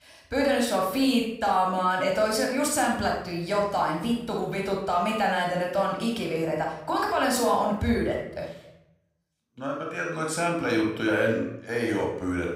pyytänyt sua fiittaamaan, että olisi just sämplätty jotain. Vittu kun vituttaa, mitä näitä nyt on ikivihreitä. Kuinka paljon sua on pyydetty? No en mä tiedä, noita sample en, ei ole